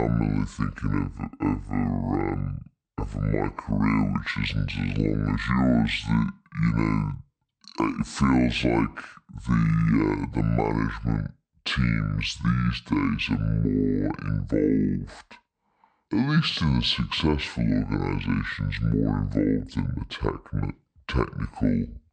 i'm only thinking of over, um, over my career which isn't as long as yours that you know it feels like the, uh, the management teams these days are more involved at least in the successful organisations, more involved in the tech, technical